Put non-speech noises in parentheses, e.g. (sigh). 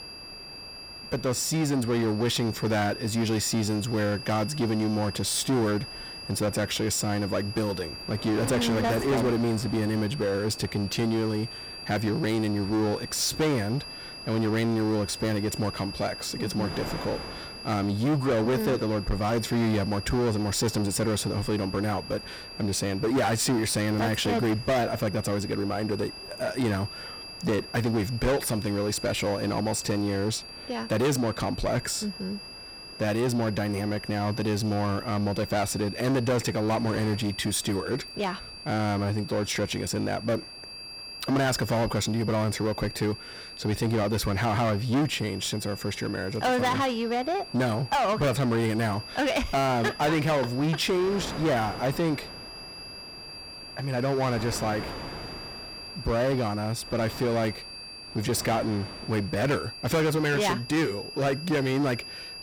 but those seasons where you're wishing for that is usually seasons where God's given you more to steward. And so that's actually a sign of like building like you, that's mm, actually like, that's that good. is what it means to be an image bearer is to continually have your reign and your rule expand. And when your reign and your rule expand, it gets more complex. It gets more difficult. Um, you grow with mm. it. The Lord provides for you. You have more tools and more systems, et cetera. So that hopefully you don't burn out, but I'm just saying, but yeah, I see what you're saying. And that's I actually good. agree, but I feel like that's always a good reminder that, uh, you know, that I think we've built something really special in almost ten years. Yeah. That is more complex. Mm-hmm. That is more dynamic now. That is more uh, multifaceted, and that does take a lot more energy to steward. Yeah. Um. And I think the Lord's stretching us in that. But I'm going to ask a follow up question to you, but I'll answer real quick too. So we think about this one. How How have you changed since our first year of marriage? That's oh, is that how you read it? No. Oh. Okay. But I'm reading it now. Okay. (laughs) um. I think how have we changed? Yeah. I think. I mean, I don't want to just like brag on us, but I feel like we've just gotten way better. I feel like that's what marriage yeah. should do. Like, yeah, you know I mean, like